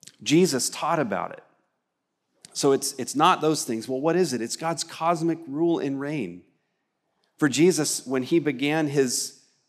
Jesus taught about it. So it's, it's not those things. Well, what is it? It's God's cosmic rule and reign. For Jesus, when he began his